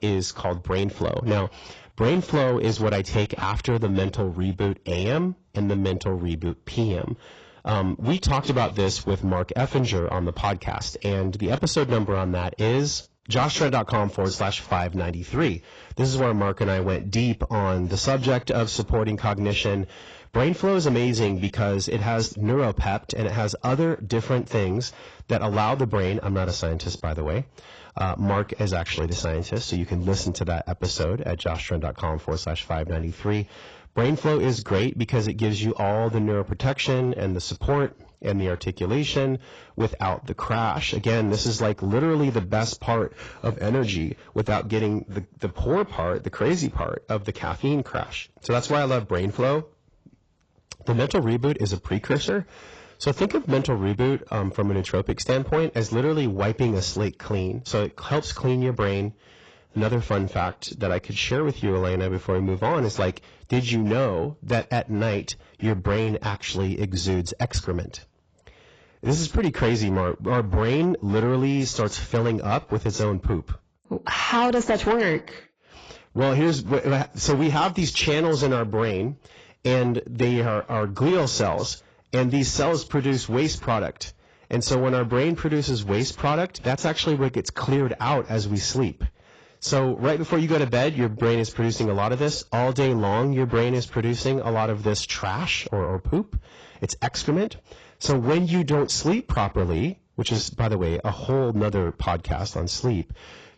is called brain flow. Now, Brain flow is what I take after the mental reboot AM and the mental reboot PM. Um, we talked about this with Mark Effinger on the podcast, and the episode number on that is joshtrend.com forward slash593 this is where Mark and I went deep on the subject of supporting cognition. Brainflow is amazing because it has neuropept and it has other different things that allow the brain I'm not a scientist by the way. Uh, Mark is actually the scientist so you can listen to that episode at joshtrend.com forward slash593. Brainflow is great because it gives you all the neuroprotection and the support and the articulation without the crash. Again, this is like literally the best part of energy without getting the, the poor part, the crazy part of the caffeine crash. So that's why I love brain flow. The mental reboot is a precursor. So think of mental reboot um, from a nootropic standpoint as literally wiping a slate clean. So it helps clean your brain. Another fun fact that I could share with you, Elena, before we move on is like, did you know that at night your brain actually exudes excrement? This is pretty crazy, Mark. Our brain literally starts filling up with its own poop. How does that work? Well, here's so we have these channels in our brain, and they are our glial cells, and these cells produce waste product. And so when our brain produces waste product, that's actually what gets cleared out as we sleep. So right before you go to bed, your brain is producing a lot of this. All day long, your brain is producing a lot of this trash or, or poop. It's excrement. So when you don't sleep properly, which is by the way a whole nother podcast on sleep,